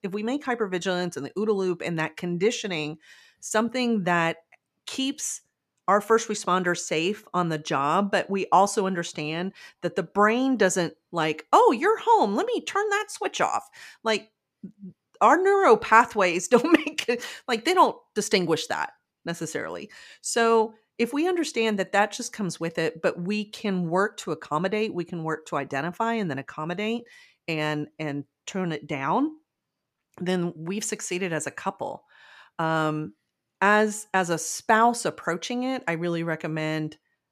if we make hypervigilance and the OODA loop and that conditioning something that keeps our first responder's safe on the job but we also understand that the brain doesn't like oh you're home let me turn that switch off like our neuro pathways don't make it, like they don't distinguish that necessarily so if we understand that that just comes with it but we can work to accommodate we can work to identify and then accommodate and and turn it down then we've succeeded as a couple um as, as a spouse approaching it, I really recommend